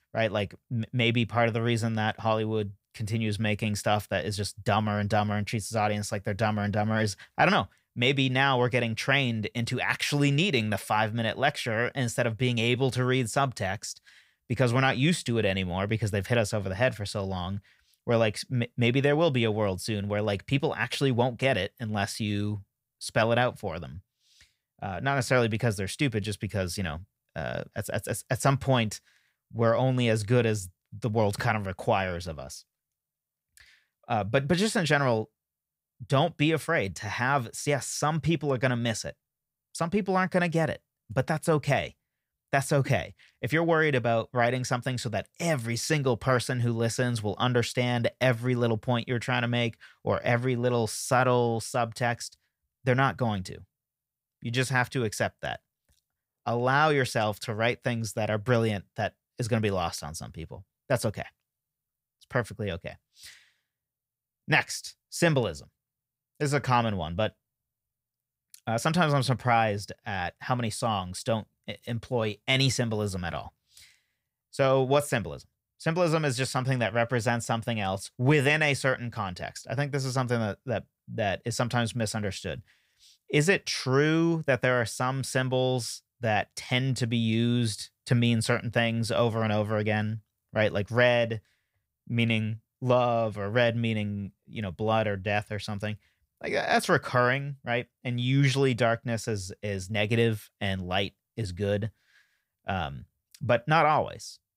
right? Like, m- maybe part of the reason that Hollywood continues making stuff that is just dumber and dumber and treats his audience like they're dumber and dumber is I don't know. Maybe now we're getting trained into actually needing the five minute lecture instead of being able to read subtext because we're not used to it anymore because they've hit us over the head for so long. We're like, m- maybe there will be a world soon where like people actually won't get it unless you. Spell it out for them, uh, not necessarily because they're stupid, just because you know. Uh, at, at, at some point, we're only as good as the world kind of requires of us. Uh, but but just in general, don't be afraid to have. Yes, some people are going to miss it. Some people aren't going to get it, but that's okay. That's okay. If you're worried about writing something so that every single person who listens will understand every little point you're trying to make or every little subtle subtext. They're not going to. You just have to accept that. Allow yourself to write things that are brilliant that is going to be lost on some people. That's okay. It's perfectly okay. Next, symbolism. This is a common one, but uh, sometimes I'm surprised at how many songs don't employ any symbolism at all. So, what's symbolism? Symbolism is just something that represents something else within a certain context. I think this is something that. that that is sometimes misunderstood. Is it true that there are some symbols that tend to be used to mean certain things over and over again, right? Like red meaning love or red meaning, you know, blood or death or something. Like that's recurring, right? And usually darkness is is negative and light is good. Um but not always,